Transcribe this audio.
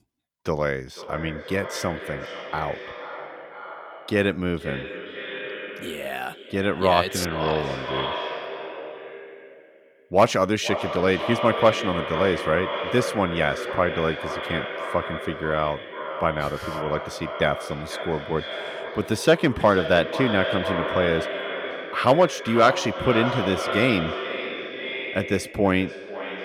delays. I mean, get something out get it moving yeah get it rocking yeah, and wild. rolling dude watch other shit get delayed here's my question on the delays right this one yes probably delayed because they can't fucking figure out by now that people would like to see deaths on the scoreboard but the second part of that too now comes into play is how much do you actually put into this game at this point